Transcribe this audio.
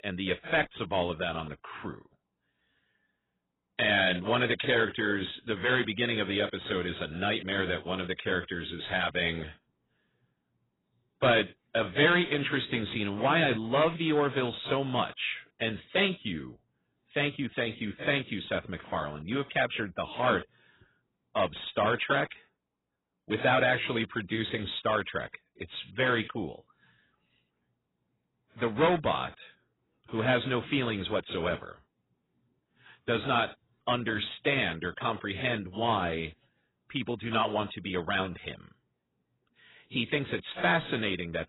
and the effects of all of that on the crew. And one of the characters, the very beginning of the episode is a nightmare that one of the characters is having. but a very interesting scene. why I love the Orville so much, and thank you, thank you, thank you, thank you, Seth MacFarlane. You have captured the heart. Of Star Trek without actually producing Star Trek. It's very cool. The robot who has no feelings whatsoever does not understand or comprehend why people do not want to be around him. He thinks it's fascinating that